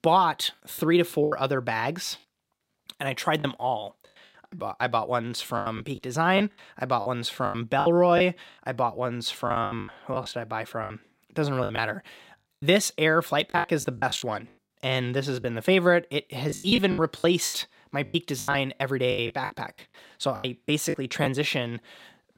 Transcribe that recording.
bought three to four other bags and i tried them all i bought i bought ones from peak design i bought ones from belroy i bought ones from who else did i buy from it doesn't really matter this air flight pack is the best one and this has been the favorite it has even replaced my peak design everyday backpack so i basically transition